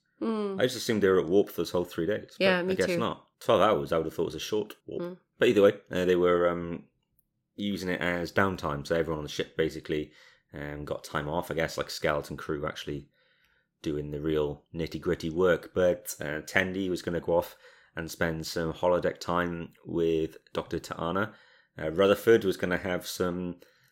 Hmm. I just assumed they were at warp for those whole three days. But yeah, me I guess too. not. 12 hours, I would have thought it was a short warp. Hmm. But either way, uh, they were um, using it as downtime. So everyone on the ship basically um, got time off. I guess like a skeleton crew actually doing the real nitty gritty work. But uh, Tendi was going to go off and spend some holodeck time with Dr. Ta'ana. Uh, Rutherford was going to have some